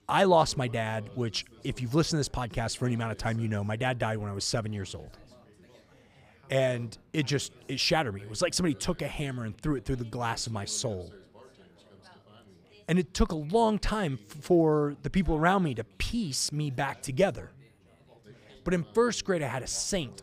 I lost my dad, which, if you've listened to this podcast for any amount of time, you know my dad died when I was seven years old and it just it shattered me it was like somebody took a hammer and threw it through the glass of my soul and it took a long time f- for the people around me to piece me back together but in first grade i had a saint